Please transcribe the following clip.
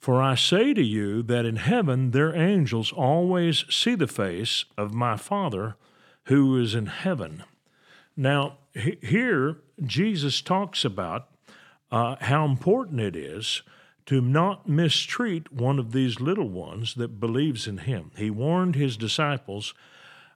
for I say to you that in heaven their angels always see the face of my father who is in heaven now here Jesus talks about uh, how important it is to not mistreat one of these little ones that believes in him. He warned his disciples